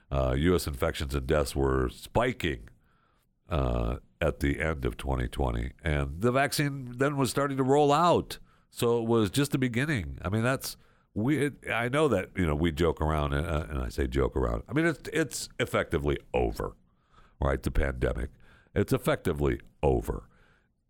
Uh, U.S. infections and deaths were spiking uh, at the end of 2020, and the vaccine then was starting to roll out. So it was just the beginning. I mean, that's we. It, I know that you know we joke around, and, uh, and I say joke around. I mean, it's it's effectively over, right? The pandemic, it's effectively over.